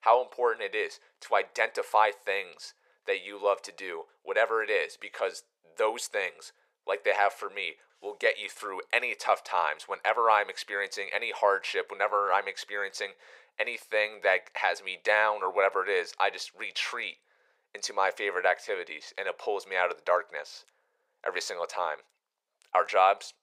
how important it is to identify things that you love to do, whatever it is, because those things, like they have for me, will get you through any tough times whenever I'm experiencing any hardship, whenever I'm experiencing anything that has me down or whatever it is, I just retreat into my favorite activities and it pulls me out of the darkness every single time. Our jobs